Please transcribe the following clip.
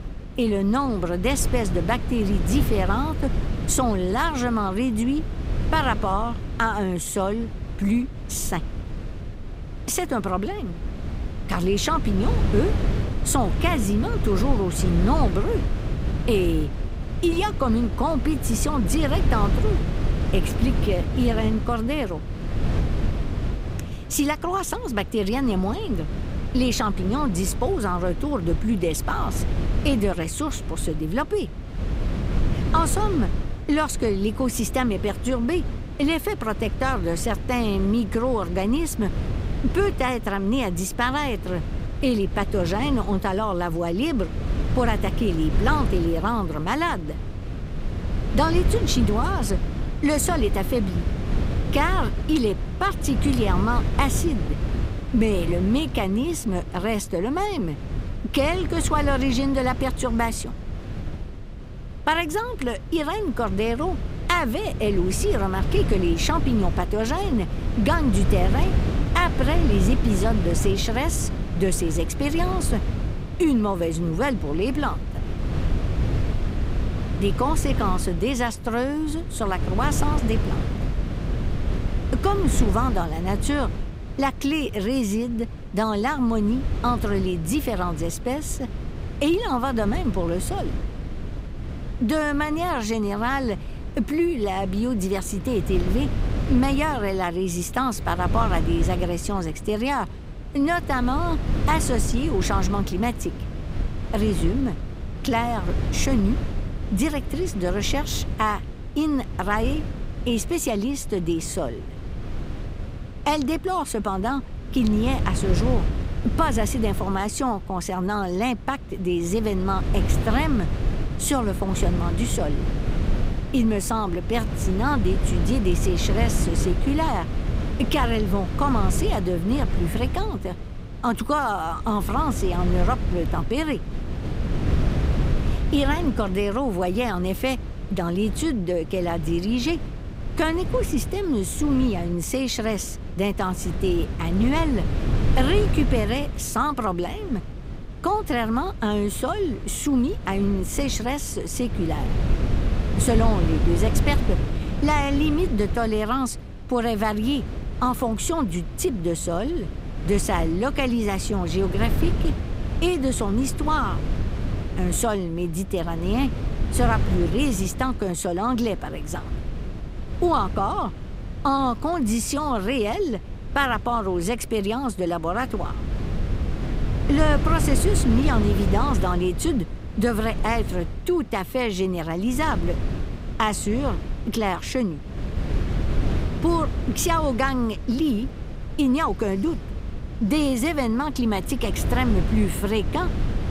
et le nombre d'espèces de bactéries différentes sont largement réduits par rapport à un sol plus sain. C'est un problème, car les champignons, eux, sont quasiment toujours aussi nombreux, et il y a comme une compétition directe entre eux, explique Irene Cordero. Si la croissance bactérienne est moindre, les champignons disposent en retour de plus d'espace et de ressources pour se développer. En somme, lorsque l'écosystème est perturbé, l'effet protecteur de certains micro-organismes peut être amené à disparaître et les pathogènes ont alors la voie libre pour attaquer les plantes et les rendre malades. Dans l'étude chinoise, le sol est affaibli, car il est particulièrement acide, mais le mécanisme reste le même, quelle que soit l'origine de la perturbation. Par exemple, Irène Cordero avait elle aussi remarqué que les champignons pathogènes gagnent du terrain après les épisodes de sécheresse, de ces expériences, une mauvaise nouvelle pour les plantes. Des conséquences désastreuses sur la croissance des plantes. Comme souvent dans la nature, la clé réside dans l'harmonie entre les différentes espèces, et il en va de même pour le sol. De manière générale, plus la biodiversité est élevée, meilleure est la résistance par rapport à des agressions extérieures, notamment associés au changement climatique. Résume Claire Chenu, directrice de recherche à INRAE et spécialiste des sols. Elle déplore cependant qu'il n'y ait à ce jour pas assez d'informations concernant l'impact des événements extrêmes sur le fonctionnement du sol. Il me semble pertinent d'étudier des sécheresses séculaires car elles vont commencer à devenir plus fréquentes, en tout cas en France et en Europe tempérée. Irène Cordero voyait en effet, dans l'étude qu'elle a dirigée, qu'un écosystème soumis à une sécheresse d'intensité annuelle récupérait sans problème, contrairement à un sol soumis à une sécheresse séculaire. Selon les deux expertes, la limite de tolérance pourrait varier en fonction du type de sol, de sa localisation géographique et de son histoire. Un sol méditerranéen sera plus résistant qu'un sol anglais, par exemple, ou encore, en conditions réelles par rapport aux expériences de laboratoire. Le processus mis en évidence dans l'étude devrait être tout à fait généralisable, assure Claire Chenu. Pour Xiaogang Li, il n'y a aucun doute, des événements climatiques extrêmes plus fréquents,